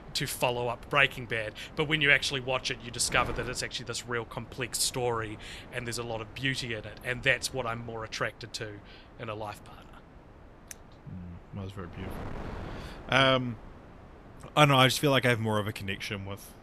to follow up breaking bad but when you actually watch it you discover that it's actually this real complex story and there's a lot of beauty in it and that's what i'm more attracted to in a life partner mm, that was very beautiful um i don't know i just feel like i have more of a connection with